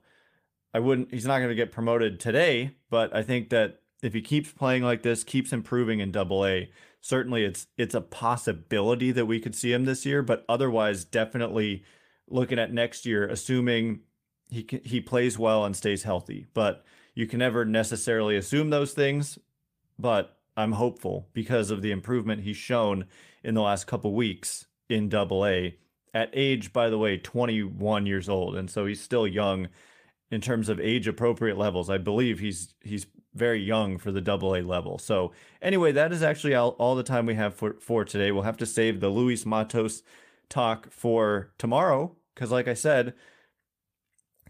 I wouldn't, he's not going to get promoted today, but I think that, if he keeps playing like this, keeps improving in Double A, certainly it's it's a possibility that we could see him this year. But otherwise, definitely looking at next year, assuming he he plays well and stays healthy. But you can never necessarily assume those things. But I'm hopeful because of the improvement he's shown in the last couple weeks in Double A at age, by the way, 21 years old, and so he's still young in terms of age appropriate levels i believe he's he's very young for the double a level so anyway that is actually all, all the time we have for, for today we'll have to save the luis matos talk for tomorrow because like i said